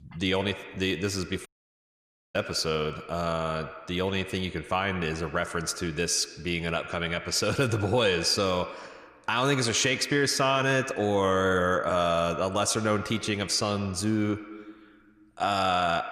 the only, th- this is before episode. Uh, the only thing you can find is a reference to this being an upcoming episode of The Boys. So I don't think it's a Shakespeare sonnet or, uh, a lesser known teaching of Sun Tzu. Uh, I, I,